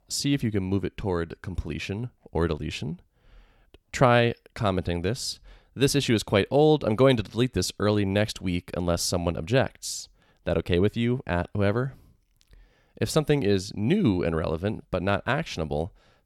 see if you can move it toward completion or deletion. Try commenting this. This issue is quite old. I'm going to delete this early next week unless someone objects that okay with you at whoever if something is new and relevant but not actionable